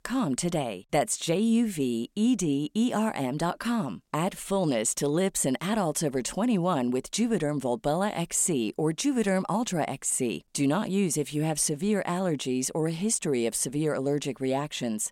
today. That's J U V E D E R M.com. Add fullness to lips in adults over 21 with Juvederm Volbella XC or Juvederm Ultra XC. Do not use if you have severe allergies or a history of severe allergic reactions